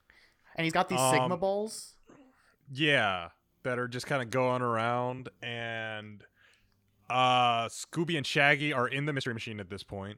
And he's got these um, sigma balls. Yeah, that are just kind of going around and uh scooby and shaggy are in the mystery machine at this